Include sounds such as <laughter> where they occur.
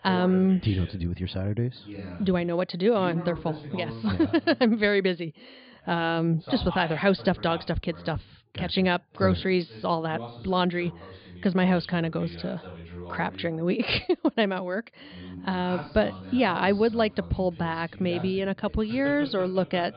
Um, do you know what to do with your Saturdays? Do I know what to do? On oh, they're full. Yes, yeah. <laughs> I'm very busy. Um, just with either house stuff, dog stuff, kid stuff, gotcha. catching up, groceries, all that laundry. Because my house kind of goes to crap during the week <laughs> when I'm at work. Uh, but yeah, I would like to pull back maybe in a couple years or look at